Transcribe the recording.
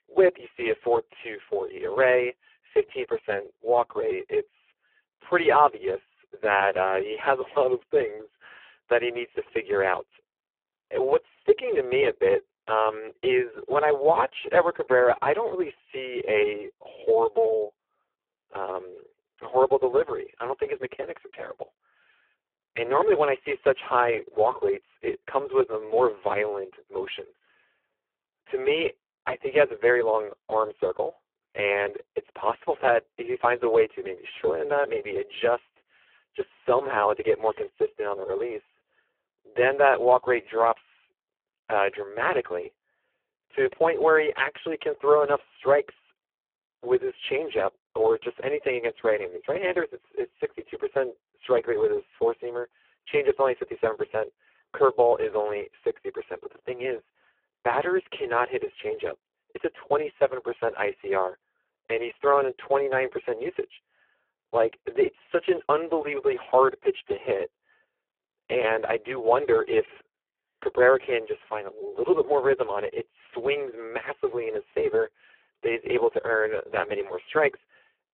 whip. You see a 424 ERA. 15% walk rate. It's pretty obvious that uh, he has a lot of things. That He needs to figure out and what's sticking to me a bit. Um, is when I watch Edward Cabrera, I don't really see a horrible, um, a horrible delivery. I don't think his mechanics are terrible. And normally, when I see such high walk rates, it comes with a more violent motion. To me, I think he has a very long arm circle, and it's possible that if he finds a way to maybe shorten that, maybe adjust. Just somehow to get more consistent on the release, then that walk rate drops uh, dramatically to a point where he actually can throw enough strikes with his changeup or just anything against right handers. Right handers, it's, it's 62% strike rate with his four seamer, changeups only 57%, curveball is only 60%. But the thing is, batters cannot hit his changeup, it's a 27% ICR, and he's throwing a 29% usage. Like it's such an unbelievably hard pitch to hit. And I do wonder if Cabrera can just find a little bit more rhythm on it. It swings massively in his favor that he's able to earn that many more strikes.